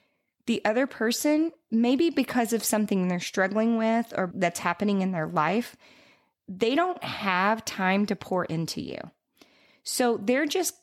the other person, maybe because of something they're struggling with or that's happening in their life, they don't have time to pour into you. So, they're just